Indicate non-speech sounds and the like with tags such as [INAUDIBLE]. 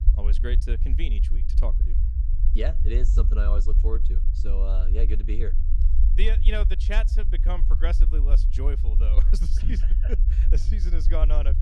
always great to convene each week to talk with you. Yeah, it is something I always look forward to. So, uh, yeah, good to be here. The uh, you know the chats have become progressively less joyful though as the season, [LAUGHS] [LAUGHS] the season has gone on. I've,